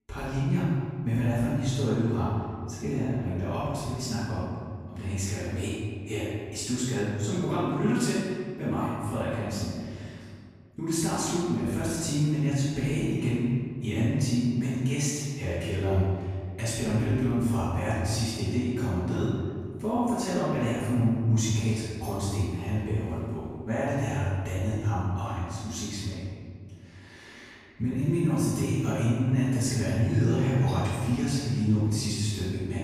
par linjer med, hvad det er for en historie, du har. Så kan jeg ringe dig op, og så kan vi snakke om, om den ikke skal være med her i Stuskade, som er programmet, du lytter til med mig, Frederik Hansen. Nu er det snart slut med første time, men jeg er tilbage igen i anden time med en gæst her i kælderen. Asbjørn Velblund fra Verdens Sidste Idé kommer ned for at fortælle om, hvad det er for nogle musikalske grundsten, han bærer rundt på. Hvad er det, der har dannet ham og hans musiksmag? Men inden vi når til det, og inden at der skal være nyheder her på Radio 4, så kan vi lige nå et sidste stykke med